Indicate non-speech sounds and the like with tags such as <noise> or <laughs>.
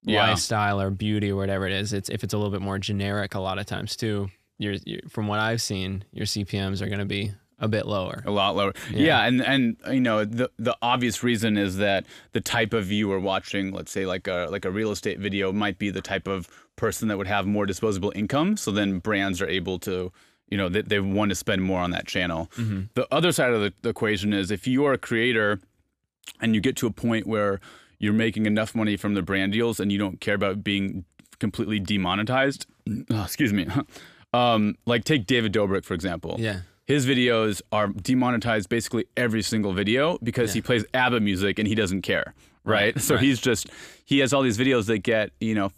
yeah. lifestyle or beauty or whatever it is. It's if it's a little bit more generic, a lot of times too. You're, you're, from what I've seen, your CPMS are going to be a bit lower, a lot lower. Yeah. yeah, and and you know the the obvious reason is that the type of viewer watching, let's say like a like a real estate video, might be the type of person that would have more disposable income. So then brands are able to. You know, they, they want to spend more on that channel. Mm-hmm. The other side of the, the equation is if you are a creator and you get to a point where you're making enough money from the brand deals and you don't care about being completely demonetized, oh, excuse me. <laughs> um, like, take David Dobrik, for example. Yeah. His videos are demonetized basically every single video because yeah. he plays ABBA music and he doesn't care, right? Yeah, so right. he's just, he has all these videos that get, you know,